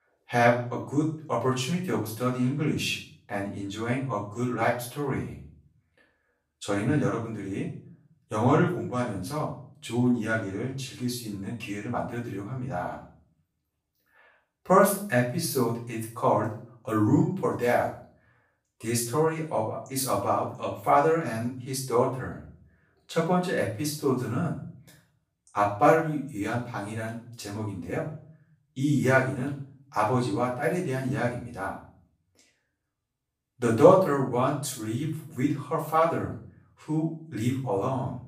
have a good opportunity of studying English and enjoying a good life story. 저희는 여러분들이 영어를 공부하면서 좋은 이야기를 즐길 수 있는 기회를 만들어 드리려고 합니다. First episode is called A Room for d a d This story of, is about a father and his daughter. 첫 번째 에피소드는 아빠를 위한 방이라는 제목인데요. 이 이야기는 아버지와 딸에 대한 이야기입니다. The daughter wants to live with her father who lives alone.